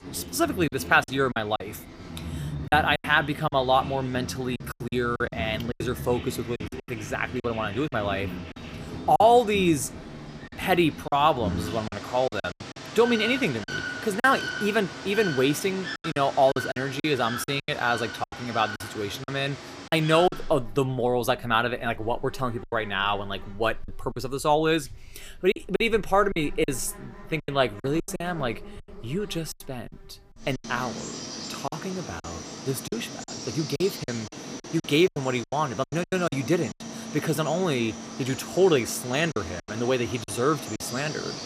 specifically this past year of my life, that I have become a lot more mentally clear and laser focused with with exactly what I want to do with my life all these petty problems is what i'm going to call them don't mean anything to me cuz now even even wasting you know all this energy as i'm seeing it as like talking about the situation i'm in i know of the morals that come out of it and like what we're telling people right now and like what the purpose of this all is but he, but even part of me is thinking like really sam like you just spent an hour talking about this douchebag like you gave him you gave him what he wanted like, no no no you didn't because not only did you totally slander him in the way that he deserved to be slandered